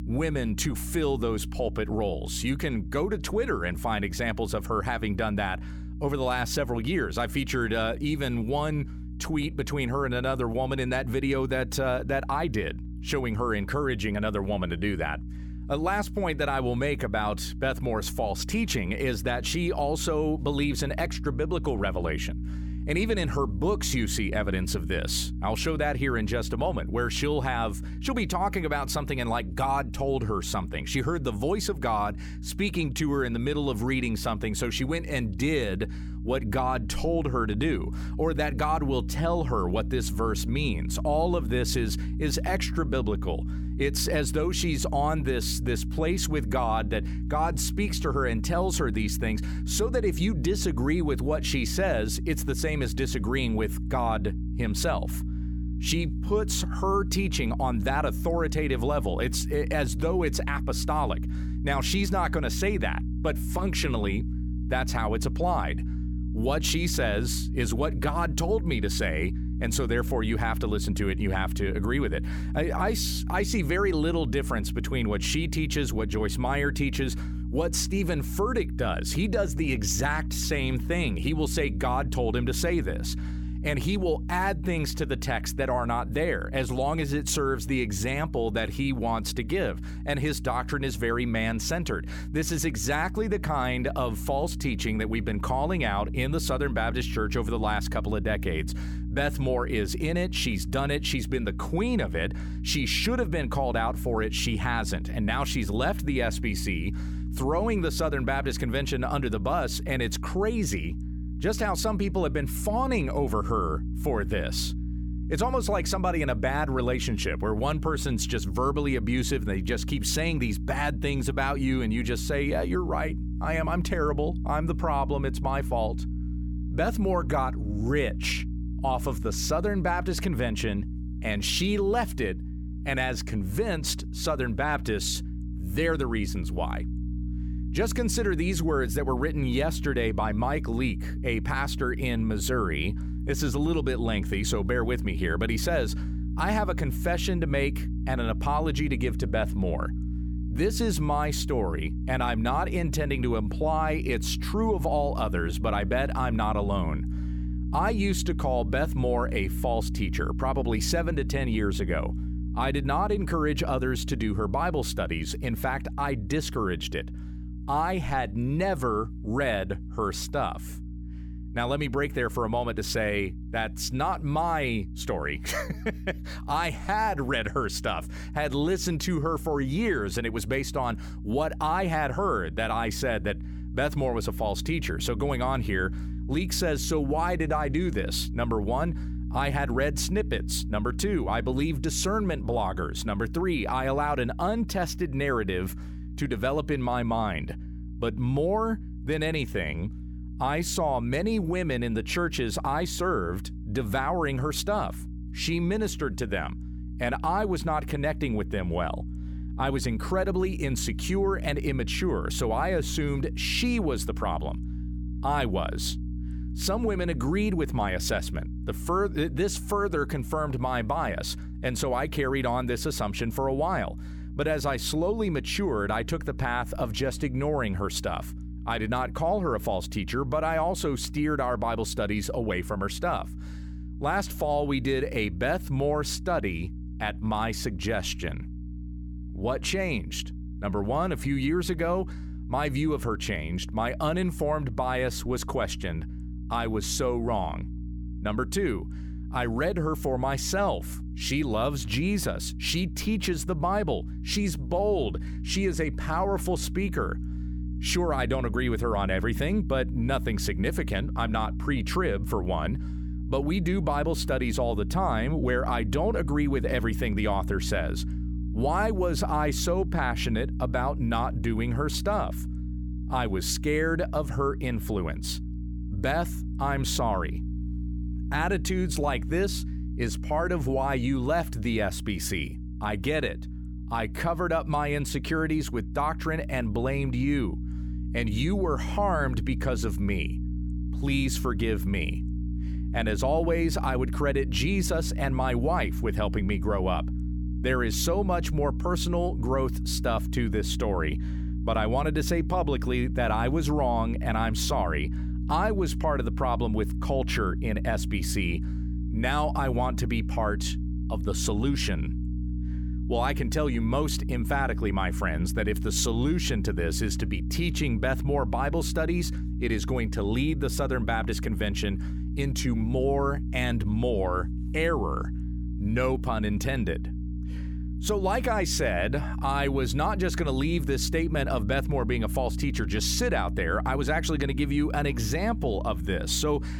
women to fill those pulpit roles you can go to twitter and find examples of her having done that over the last several years i featured uh, even one tweet between her and another woman in that video that uh, that i did showing her encouraging another woman to do that a last point that i will make about beth moore's false teaching is that she also believes in extra-biblical revelation and even in her books you see evidence of this i'll show that here in just a moment where she'll have she'll be talking about something and like god told her something she heard the voice of god speaking to her in the middle of reading something so she went and did what God told her to do, or that God will tell her what this verse means. All of this is, is extra biblical. It's as though she's on this, this place with God that God speaks to her and tells her these things, so that if you disagree with what she says, it's the same as disagreeing with God Himself. She puts her teaching on that authoritative level. It's it, as though it's apostolic. Now, she's not going to say that, but functionally, that's how it's applied. What she says is what God told me to say. And so, therefore, you have to listen to it. And you have to agree with it. I, I, I see very little difference between what she teaches, what Joyce Meyer teaches, what Stephen Furtick does. He does the exact same thing. He will say God told him to say this. And he will add things to the text that are not there as long as it serves the example that he wants to give. And his doctrine is very man centered. This is exactly the kind of false teaching that we've been calling out in the Southern Baptist Church over the last couple of decades. Beth Moore is in it. She's done it. She's been the queen of it. She should have been called out for it. She hasn't. And now she's left the SBC, throwing the Southern Baptist Convention under the bus. And it's crazy. Just how some people have been fawning over her for this. It's almost like somebody in a bad relationship where one person's just verbally abusive and they just keep saying these bad things about you, and you just say, Yeah, you're right. I am. I'm terrible. I'm the problem. It's my fault. Beth Moore got rich off of the Southern Baptist Convention and she left it. And as convinced Southern Baptists, they're the reasons why. Just consider these words that were written yesterday by Mike Leek, a pastor in Missouri. This is a little bit lengthy, so bear with me here, but he says, "I have a confession to make and an apology to give to Beth Moore. This is my story, and I'm not intending to imply it's true of all others, but I bet I'm not alone. I used to call Beth Moore a false teacher, probably 7 to 10 years ago. I did not encourage others to do her Bible studies. In fact, I discouraged it." I had never read her stuff. Now, let me break there for a moment to say that's not my story. I had read her stuff, had listened to her for years, and it was based on what I had heard that I said that Beth Moore was a false teacher. So, going on here, Leek says, So, why did I do this? Number one, I had read snippets. Number two, I believe discernment bloggers. Number three, I allowed an untested narrative. To develop in my mind. But more than anything, I saw many women in the churches I served devouring her stuff. She ministered to them, and I was not connecting with them well. I was incredibly insecure and immature, so I assumed she was the problem. I was. Some women agreed with my assessment. the fur- This further confirmed my bias, and so I carried on this assumption for a while. But as I slowly matured, I took the path of just ignoring her stuff. I did not call her a false teacher, but I also steered our Bible studies away from her stuff. Last fall, we did a Beth Moore study at my suggestion. What changed? Number one, a few years ago, my view of her changed. My uninformed bias was questioned. I was so wrong. Number two, I read her for myself. She loves Jesus. She teaches the Bible. She's bold. She is a powerful speaker. Sure, I don't agree with her on everything, but nothing significant. I'm not pre trib, for one. But we do Bible studies all the time where I don't agree with everything the author says. Why was I so passionate about not doing her stuff? I was scared of her influence. Beth, I'm sorry. Attitudes like this is part of why you left the SBC. I get it. I covered up my insecurities with doctrine and blamed you. And you were harmed because of me. Please forgive me. And as always, I would credit Jesus and my wife with helping me grow up. There is so much more personal growth stuff to this story. But I wanted to say publicly that I was wrong and I'm sorry. I was part of the problem with culture in SBC. Now I want to be part of the solution. Well, I can tell you most emphatically, my friends, that if the solution to this is to be teaching Bethmore Bible studies, it is going to lead the Southern Baptist Convention into more and more error. No pun intended. So like I said, I was not just going to leave this statement of Beth Moore being a false teacher just sit out there. I was actually going to give you an example of this. So